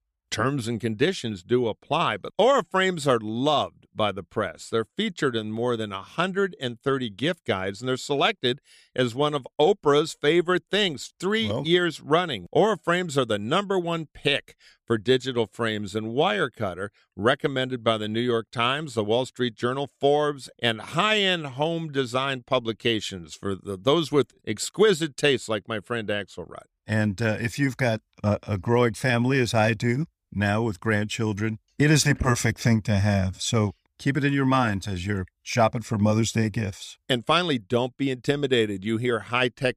Terms and conditions do apply. but aura frames are loved by the press. They're featured in more than 130 gift guides and they're selected as one of Oprah's favorite things. three well, years running. Aura frames are the number one pick for digital frames and wire cutter recommended by the New York Times, The Wall Street Journal Forbes, and high-end home design publications for the, those with exquisite taste like my friend Axel And uh, if you've got a, a growing family as I do, now with grandchildren, it is a perfect thing to have. So keep it in your mind as you're shopping for mother's day gifts and finally don't be intimidated you hear high